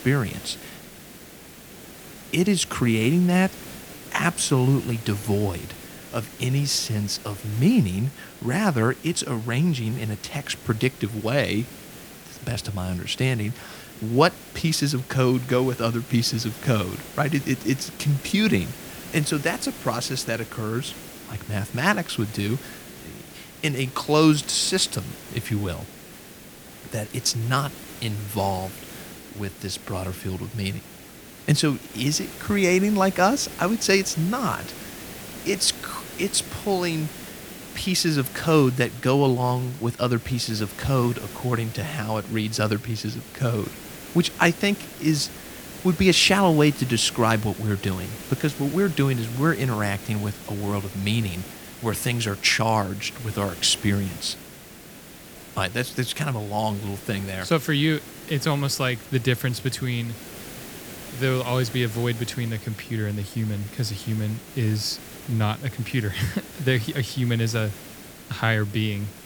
It is creating that absolutely devoid. Of any sense of meaning. Rather, it's arranging in a text predictive way, to the best of my understanding, what pieces of code go with other pieces of code, right? It, it, it's computing. And so that's a process that occurs like mathematics would do in a closed system, if you will, that it's not involved with this broader field of meaning. And so is it creating like us? I would say it's not. It's it's pulling pieces of code that go along with other pieces of code according to how it reads other pieces of code, which I think is would be a shallow way to describe what we're doing. Because what we're doing is we're interacting with a world of meaning where things are charged with our experience. All right, that's, that's kind of a long little thing there. So for you, it's almost like the difference between there will always be a void between the computer and the human because the human is not a computer a human is a higher being